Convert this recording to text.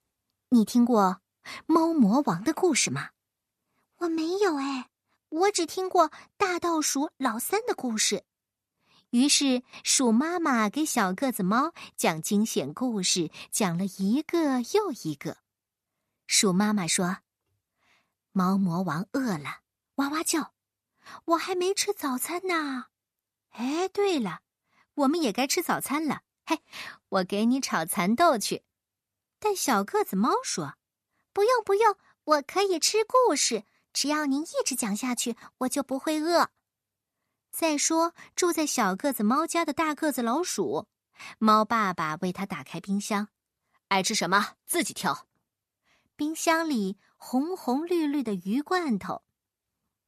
，你听过《猫魔王》的故事吗？我没有。哎，我只听过大老鼠老三的故事。于是，鼠妈妈给小个子猫讲惊险故事，讲了一个又一个。鼠妈妈说。猫魔王饿了，哇哇叫。我还没吃早餐呢。哎，对了，我们也该吃早餐了。嘿，我给你炒蚕豆去。但小个子猫说：“不用，不用，我可以吃故事。只要您一直讲下去，我就不会饿。”再说，住在小个子猫家的大个子老鼠，猫爸爸为它打开冰箱，爱吃什么自己挑。冰箱里。红红绿绿的鱼罐头